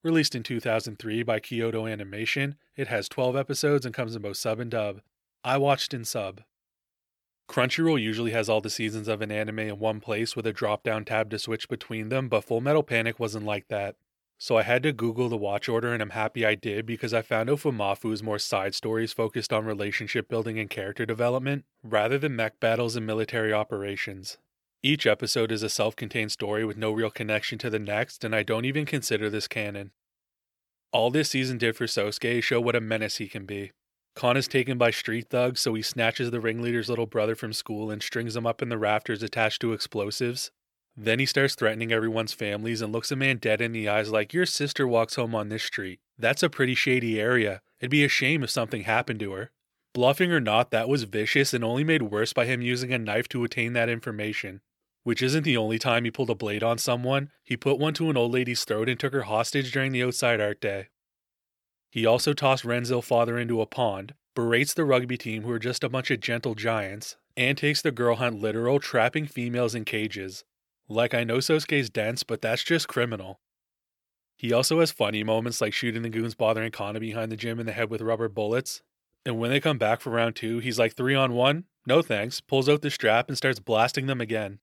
Released in 2003 by Kyoto Animation, it has 12 episodes and comes in both sub and dub. I watched in sub. Crunchyroll usually has all the seasons of an anime in one place with a drop down tab to switch between them, but Full Metal Panic wasn't like that. So I had to Google the watch order, and I'm happy I did because I found Ofumafu's more side stories focused on relationship building and character development, rather than mech battles and military operations. Each episode is a self contained story with no real connection to the next, and I don't even consider this canon. All this season did for Sosuke is show what a menace he can be. Khan is taken by street thugs, so he snatches the ringleader's little brother from school and strings him up in the rafters attached to explosives. Then he starts threatening everyone's families and looks a man dead in the eyes, like, Your sister walks home on this street. That's a pretty shady area. It'd be a shame if something happened to her. Bluffing or not, that was vicious and only made worse by him using a knife to obtain that information. Which isn't the only time he pulled a blade on someone, he put one to an old lady's throat and took her hostage during the outside art day. He also tossed Renzo's father into a pond, berates the rugby team who are just a bunch of gentle giants, and takes the girl hunt literal trapping females in cages. Like I know Sosuke's dense, but that's just criminal. He also has funny moments like shooting the goons bothering Kana behind the gym in the head with rubber bullets. And when they come back for round two, he's like three on one, no thanks, pulls out the strap and starts blasting them again.